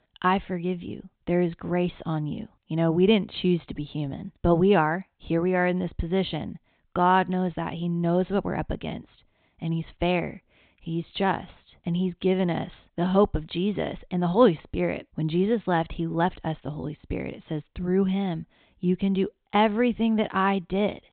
I forgive you. There is grace on you. You know, we didn't choose to be human, but we are. Here we are in this position. God knows that. He knows what we're up against, and he's fair. He's just, and He's given us the hope of Jesus and the Holy Spirit. When Jesus left, He left us the Holy Spirit. It says, through Him, you can do everything that I did